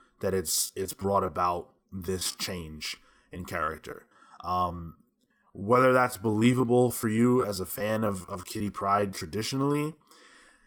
that it's it's brought about this change in character um whether that's believable for you as a fan of, of kitty pride traditionally